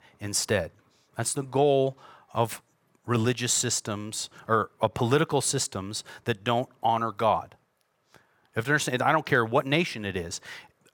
instead. That's the goal of religious systems or of political systems that don't honor God. I don't care what nation it is.